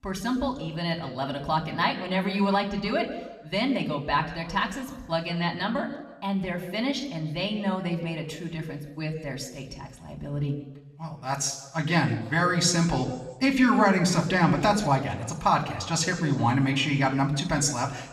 simple, even at 11 o'clock at night, whenever you would like to do it. Then they go back to their taxes, plug in that number. And they're finished and they know they've made a true difference with their state tax liability. Well, that's again very simple if you're writing stuff down, but that's why again, it's a podcast. Just hit rewind and make sure you got a number two pencil out.